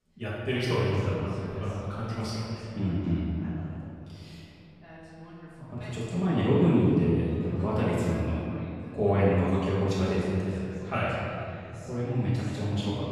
やってる人がいるんだろうなって僕はなんか感じましたけどね。うんうん、あとちょっと前にログミーであの渡さんの講演の書き起こしが出てて。うん、はいこれもめちゃくちゃ面白か